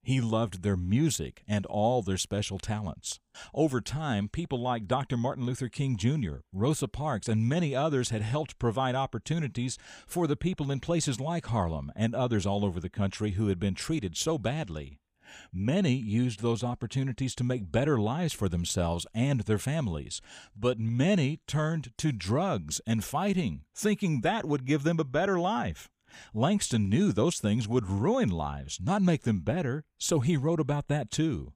He loved their music and all their special talents. Over time, people like doctor Martin Luther King, Jr., Rosa Parks, and many others had helped provide opportunities for the people in places like Harlem and others all over the country who had been treated so badly. Many used those opportunities to make better lives for themselves and their families, but many turned to drugs and fighting thinking that would give them a better life. Langston knew those things would ruin lives, not make them better, so he wrote about that too.